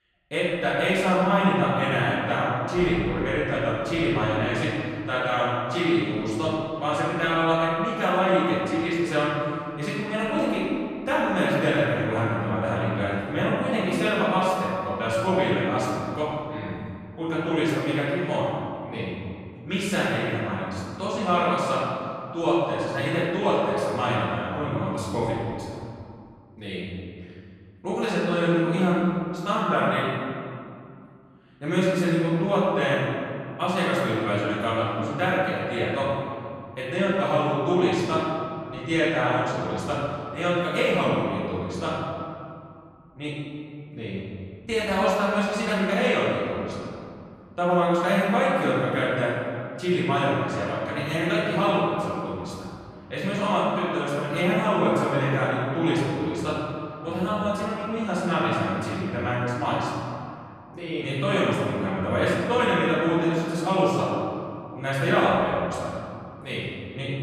että ei saa mainita enää, että tämä on chiliburgeri, tai tämä on chilimajoneesi, tai tämä on chilijuusto, vaan se pitää olla, että mikä lajike chilistä se on. Ja sitten kun meillä on kuitenkin, tämä on mun mielestä vielä ehkä niinku hämmentävää tähän liittyen, että kun meillä on kuitenkin selvä asteikko, tämä skovillinen asteikko, mm. kuinka tulista mikäkin on. Niin. Missään ei ikinä mainita sitä. Tosi harvassa tuotteessa, siinä itse tuotteessa mainitaan, että kuinka monta skoville se on. Niin. Luulisin, että on niinku jos ihan standardi, ja myöskin sen niin tuotteen asiakastyytyväisyyden kannalta tosi tärkeä tieto, että ne, jotka haluaa tulista, niin tietää, onko se tulista. Ne, jotka ei halua niin tulista, niin, niin tietää ostaa myöskin sitä, mikä ei ole niin tulista. Tavallaan, koska eihän kaikki, jotka käyttää chili majoneisia vaikka, niin eihän ne kaikki halua, että se on tulista. Esimerkiksi oma tyttöystäväni, eihän halua, että se on mitenkään niin kuin tulista tulista, mutta mm. hän haluaa, että siinä on niin kuin ihan snadi sellainen chili, mitä mä en edes maista. Niin. niin. toi on musta niin kuin hämmentävä. Ja sitten toinen, mitä puhuttiin tuossa alussa, näistä jalapeenoista. Niin. niin.